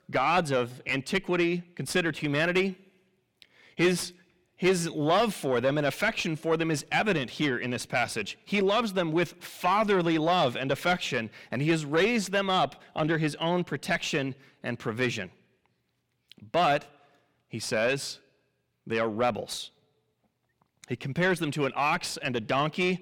Gods of antiquity considered humanity. His, his love for them and affection for them is evident here in this passage. He loves them with fatherly love and affection, and he has raised them up under his own protection and provision. But, he says, they are rebels. He compares them to an ox and a donkey,